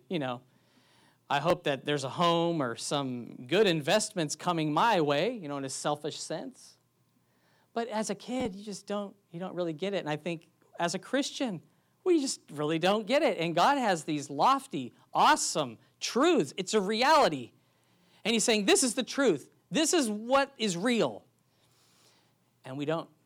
you know. I hope that there's a home or some good investments coming my way, you know in a selfish sense. But as a kid, you just don't you don't really get it and I think as a Christian, we just really don't get it and God has these lofty, awesome truths. It's a reality. And he's saying this is the truth. This is what is real. And we don't